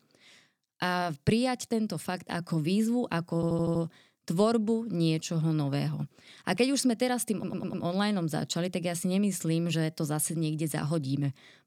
A prijať tento fakt ako výzvu, ako tvorbu niečoho nového. A keď už sme teraz tým online začali, tak ja si nemyslím, že to zase niekde zahodíme.